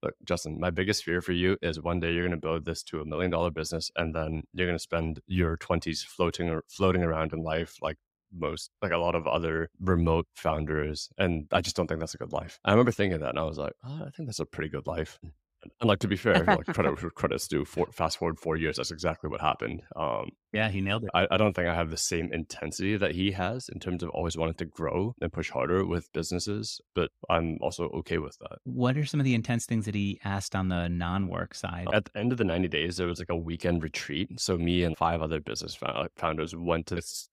look, Justin. My biggest fear for you is one day you're going to build this to a million dollar business, and then you're going to spend your twenties floating or floating around in life like. Most like a lot of other remote founders, and I just don't think that's a good life. I remember thinking that, and I was like, oh, I think that's a pretty good life. And, like, to be fair, like, credit credits, do fast forward four years. That's exactly what happened. Um, yeah, he nailed it. I, I don't think I have the same intensity that he has in terms of always wanting to grow and push harder with businesses, but I'm also okay with that. What are some of the intense things that he asked on the non-work side? At the end of the ninety days, there was like a weekend retreat. So me and five other business found, like founders went to this